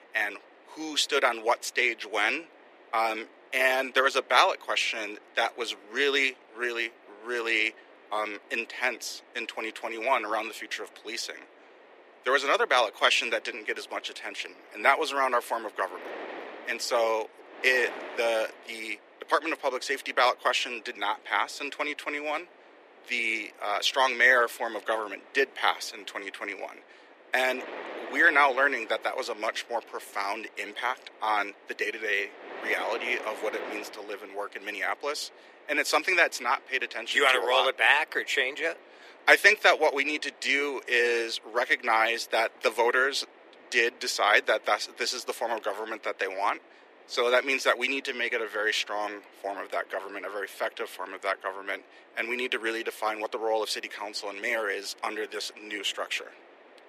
and who stood on what stage when. Um, and there was a ballot question that was really, really, really um, intense in 2021 around the future of policing. There was another ballot question that didn't get as much attention, and that was around our form of government. And so it, the, the Department of Public Safety ballot question did not pass in 2021. The uh, strong mayor form of government did pass in 2021. And we're now learning that that was a much more profound impact on the day to day reality of what it means to live and work in Minneapolis. And it's something that's not paid attention do you to. You want to a roll lot. it back or change it? I think that what we need to do is recognize that the voters did decide that that's, this is the form of government that they want so that means that we need to make it a very strong form of that government a very effective form of that government and we need to really define what the role of city council and mayor is under this new structure